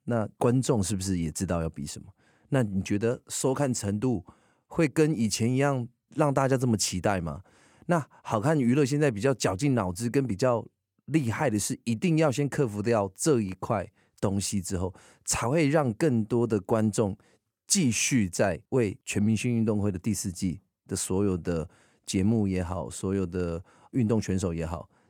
，那观众是不是也知道要比什么？那你觉得收看程度会跟以前一样让大家这么期待吗？那好看娱乐现在比较绞尽脑汁跟比较厉害的是，一定要先克服掉这一块东西之后，才会让更多的观众继续在为全明星运动会的第四季的所有的节目也好，所有的运动选手也好